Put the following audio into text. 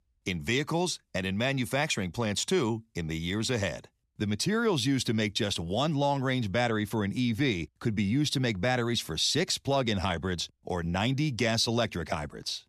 In vehicles and in manufacturing plants, too, in the years ahead. The materials used to make just one long range battery for an EV could be used to make batteries for six plug in hybrids or 90 gas electric hybrids.